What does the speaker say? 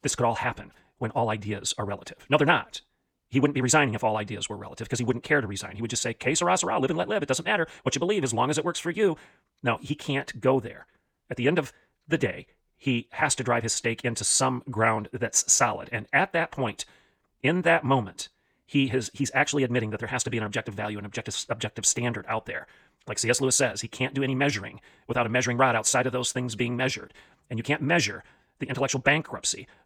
This could all happen when all ideas are relative. No, they're not he wouldn't be resigning if all ideas were relative because he wouldn't care to resign he would just say okay sirrah sirrah live and let live it doesn't matter what you believe as long as it works for you. now he can't go there at the end of the day he has to drive his stake into some ground that's solid and at that point in that moment. He has he's actually admitting that there has to be an objective value an objective objective standard out there like cs lewis says he can't do any measuring without a measuring rod outside of those things being measured and you can't measure the intellectual bankruptcy